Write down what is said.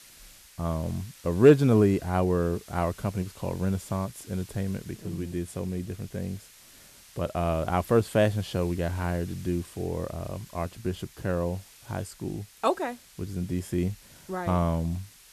Um originally our our company was called Renaissance Entertainment because mm-hmm. we did so many different things. But uh, our first fashion show we got hired to do for uh, Archbishop Carroll High School. Okay. Which is in D.C. Right. Um,